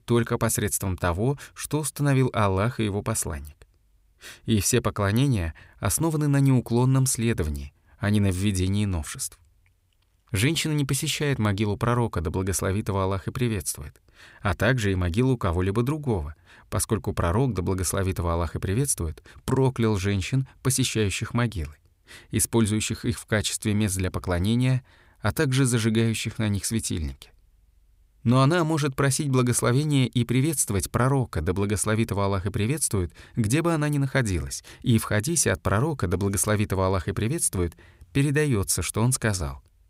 только посредством того, что установил Аллах и его посланник. И все поклонения основаны на неуклонном следовании, а не на введении новшеств. Женщина не посещает могилу пророка, да благословит его Аллах и приветствует, а также и могилу кого-либо другого, поскольку пророк, да благословит его Аллах и приветствует, проклял женщин, посещающих могилы, использующих их в качестве мест для поклонения, а также зажигающих на них светильники. Но она может просить благословения и приветствовать пророка, да благословит его Аллах и приветствует, где бы она ни находилась. И в хадисе от пророка, да благословит его Аллах и приветствует, передается, что он сказал.